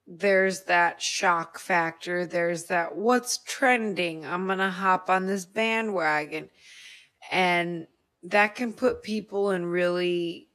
there's that shock factor there's that what's trending i'm gonna hop on this bandwagon and that can put people in really